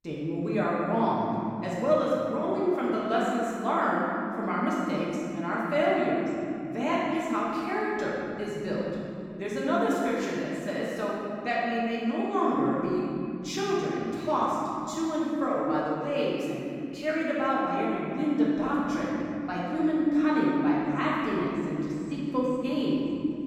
when we are wrong, as well as growing from the lessons learned. From our mistakes and our failures. That is how character is built. There's another scripture that says, so that we may no longer be children tossed to and fro by the waves and carried about by every wind of doctrine, by human cunning, by craftiness and deceitful schemes.